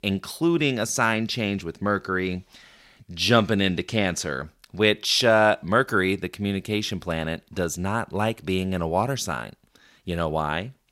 including a sign change with Mercury. Jumping into Cancer, which uh, Mercury, the communication planet, does not like being in a water sign. You know why?